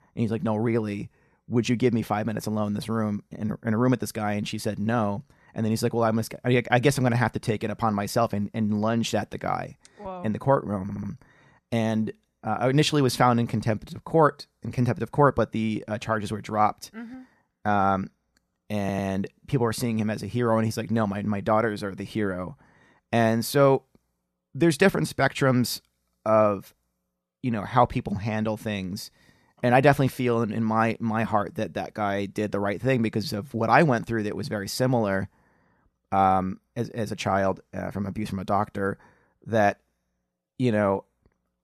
And he's like, no, really, would you give me five minutes alone in this room, in, in a room with this guy? And she said, no. And then he's like, "Well, I must. I guess I'm going to have to take it upon myself." And and lunged at the guy, Whoa. in the courtroom, and uh, initially was found in contempt of court in contempt of court, but the uh, charges were dropped. Mm-hmm. Um, and people are seeing him as a hero, and he's like, "No, my my daughters are the hero." And so there's different spectrums of, you know, how people handle things, and I definitely feel in, in my my heart that that guy did the right thing because of what I went through that was very similar um as as a child uh, from abuse from a doctor that you know